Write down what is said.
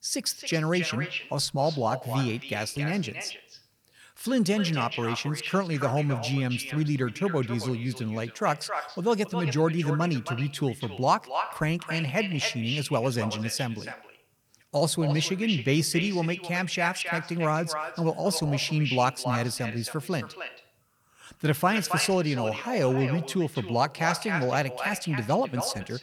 sixth generation of small block V8 gasoline engines. Flint Engine Operations, currently the home of GM's 3 liter turbo diesel used in light trucks, will get the majority of the money to retool for block, crank, and head machining as well as engine assembly. Also in Michigan, Bay City will make camshafts, connecting rods, and will also machine blocks and head assemblies for Flint. The Defiance facility in Ohio will retool for block casting and will add a casting development center